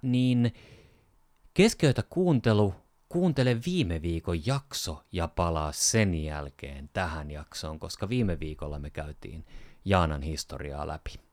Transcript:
niin Keskeytä kuuntelu, kuuntele viime viikon jakso ja palaa sen jälkeen tähän jaksoon, koska viime viikolla me käytiin Jaanan historiaa läpi.